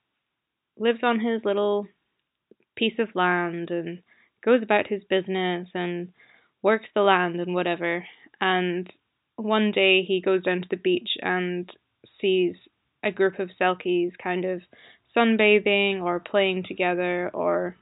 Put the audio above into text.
lives on his little piece of land and goes about his business and works the land and whatever. And one day he goes down to the beach and sees a group of Selkies kind of sunbathing or playing together or